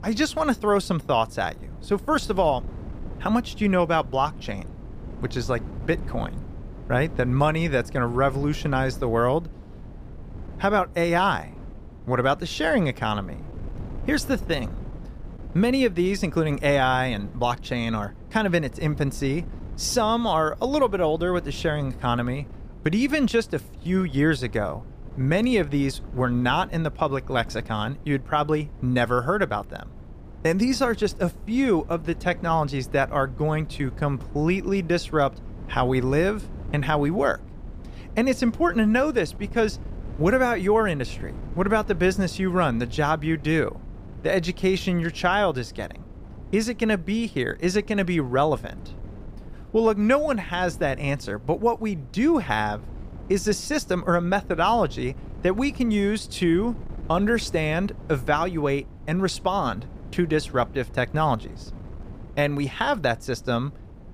I just want to throw some thoughts at you. So, first of all, how much do you know about blockchain, which is like Bitcoin, right? That money that's going to revolutionize the world? How about AI? What about the sharing economy? Here's the thing many of these, including AI and blockchain, are kind of in its infancy. Some are a little bit older with the sharing economy, but even just a few years ago, many of these were not in the public lexicon. You'd probably never heard about them. And these are just a few of the technologies that are going to completely disrupt how we live and how we work. And it's important to know this because. What about your industry? What about the business you run, the job you do, the education your child is getting? Is it going to be here? Is it going to be relevant? Well, look, no one has that answer. But what we do have is a system or a methodology that we can use to understand, evaluate, and respond to disruptive technologies. And we have that system